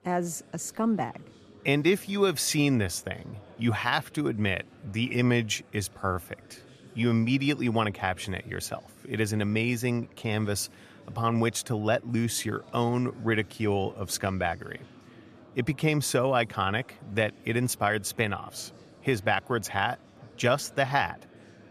as a scumbag. And if you have seen this thing, you have to admit the image is perfect. You immediately want to caption it yourself. It is an amazing canvas upon which to let loose your own ridicule of scumbaggery. It became so iconic that it inspired spin offs. His backwards hat, just the hat,